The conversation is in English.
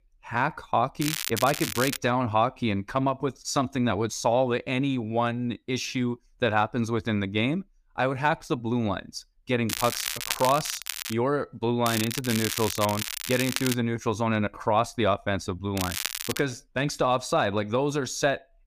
hack hockey, if I could break down hockey and come up with something that would solve any one issue that happens within the game, I would hack the blue lines, getting pucks across your blue line into the neutral zone, getting through the neutral zone and across the offensive blue line. Because thanks to offside, like those are set